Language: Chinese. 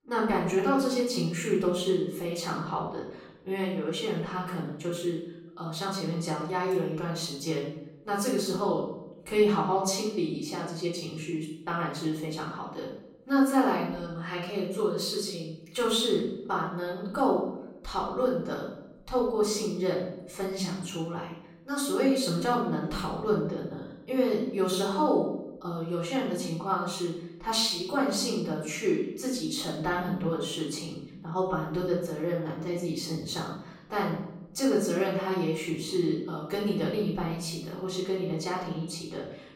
那感觉到这些情绪都是非常好的，因为有一些人他可能就是呃像前面讲压抑了一段时间，那这个时候。可以好好清理一下这些情绪，当然是非常好的。那再来呢？我们还可以做的事情，就是把能够讨论的，透过信任分享出来。那所谓什么叫能讨论的呢？因为有时候，呃，有些人的情况是他习惯性的去自己承担很多的事情，然后把很多的责任揽在自己身上，但。这个责任他也许是呃跟你的另一半一起的，或是跟你的家庭一起的